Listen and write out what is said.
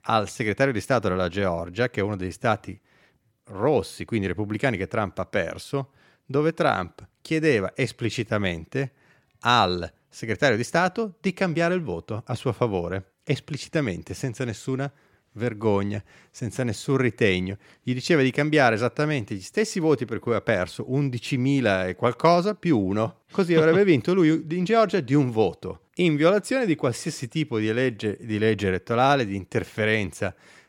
al segretario di Stato della Georgia, che è uno degli stati rossi, quindi repubblicani che Trump ha perso, dove Trump chiedeva esplicitamente al segretario di Stato di cambiare il voto a suo favore, esplicitamente, senza nessuna vergogna, senza nessun ritegno, gli diceva di cambiare esattamente gli stessi voti per cui ha perso 11.000 e qualcosa più uno, così avrebbe vinto lui in Georgia di un voto, in violazione di qualsiasi tipo di legge di legge elettorale, di interferenza